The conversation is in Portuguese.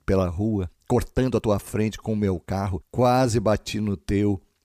pela rua, cortando a tua frente com o meu carro, quase bati no teu.